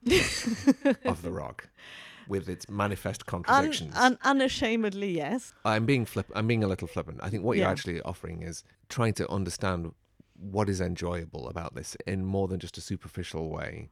of, of the rock. With its manifest contradictions, un- un- unashamedly yes. I'm being flipp- I'm being a little flippant. I think what yeah. you're actually offering is trying to understand what is enjoyable about this in more than just a superficial way.